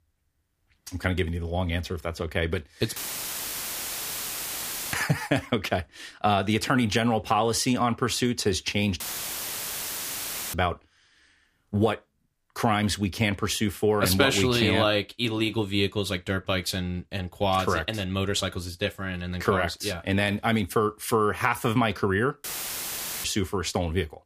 I'm kind of giving you the long answer, if that's okay. But it's okay, uh, the attorney general policy on pursuits has changed about what crimes we can pursue for especially and what we like illegal vehicles like dirt bikes and and quads correct. and then motorcycles is different and then correct cars, yeah and then I mean for for half of my career pursue for a stolen vehicle